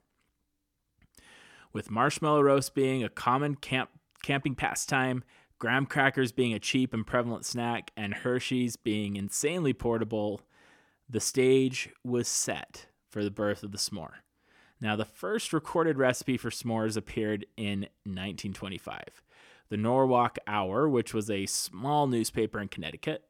With marshmallow roast being a common camp- camping pastime, graham crackers being a cheap and prevalent snack, and Hershey's being insanely portable, the stage was set for the birth of the s'more. Now the first recorded recipe for s'mores appeared in 1925. The Norwalk Hour, which was a small newspaper in Connecticut,